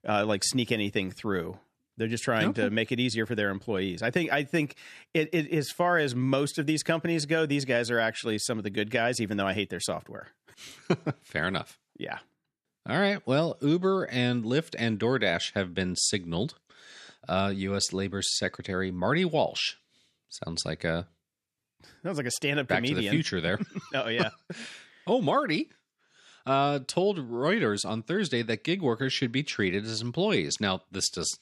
uh, like sneak anything through. They're just trying okay. to make it easier for their employees. I think I think it, it as far as most of these companies go, these guys are actually some of the good guys, even though I hate their software. Fair enough. Yeah. All right. Well, Uber and Lyft and DoorDash have been signaled. Uh, U.S. Labor Secretary Marty Walsh sounds like a sounds like a stand-up back comedian. Back to the future, there. oh yeah. oh, Marty, uh told Reuters on Thursday that gig workers should be treated as employees. Now, this does